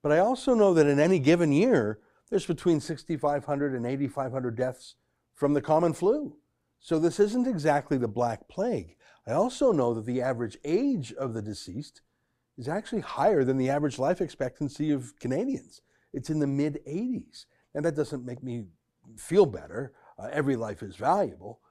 But I also know that in any given year, there's between 6,500 and 8,500 deaths. From the common flu. So, this isn't exactly the Black Plague. I also know that the average age of the deceased is actually higher than the average life expectancy of Canadians. It's in the mid 80s. And that doesn't make me feel better. Uh, every life is valuable.